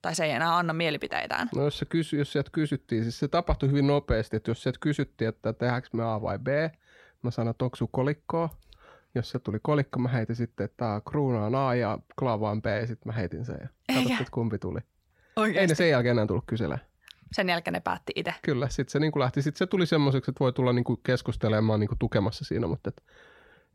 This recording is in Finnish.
tai se ei enää anna mielipiteitään? No jos, jos, sieltä kysyttiin, siis se tapahtui hyvin nopeasti, että jos sieltä kysyttiin, että tehdäänkö me A vai B, mä sanoin, että onko kolikkoa. Jos se tuli kolikko, mä heitin sitten, että kruunaan on A ja klaavaan on B ja sitten mä heitin sen ja sitten kumpi tuli. Oikeasti. Ei ne sen jälkeen enää tullut kyselemään. Sen jälkeen ne päätti itse. Kyllä, sitten se, niinku sit se, tuli semmoiseksi, että voi tulla niinku keskustelemaan niinku tukemassa siinä, mutta